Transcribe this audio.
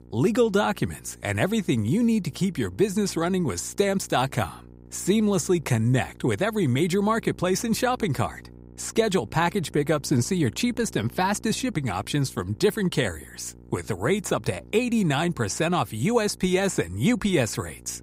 legal documents, and everything you need to keep your business running with Stamps.com seamlessly connect with every major marketplace and shopping cart. Schedule package pickups and see your cheapest and fastest shipping options from different carriers. With rates up to 89% off USPS and UPS rates.